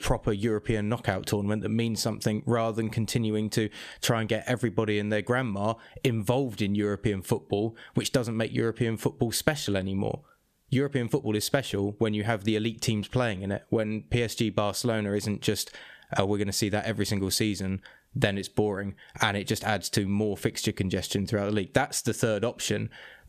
proper European knockout tournament that means something rather than continuing to try and get everybody and their grandma involved in European football, which doesn't make European football special anymore. European football is special when you have the elite teams playing in it, when PSG Barcelona isn't just oh, we're going to see that every single season then it's boring and it just adds to more fixture congestion throughout the league that's the third option